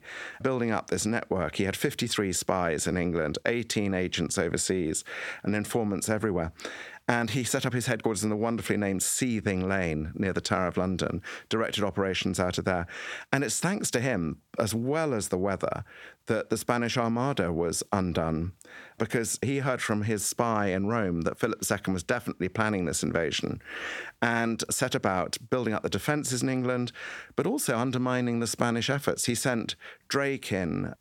building up this network. He had 53 spies in England, 18 agents overseas, and informants everywhere. And he set up his headquarters in the wonderfully named Seething Lane near the Tower of London, directed operations out of there. And it's thanks to him, as well as the weather, that the Spanish Armada was undone, because he heard from his spy in Rome that Philip II was definitely planning this invasion. And set about building up the defences in England, but also undermining the Spanish efforts. He sent Drake in